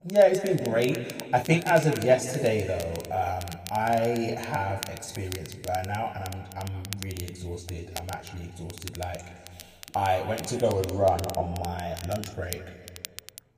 Mm, yeah it's been great i think as of yesterday though um i have experienced burnout and i'm i'm really exhausted i'm actually exhausted like i went to go and run on my lunch break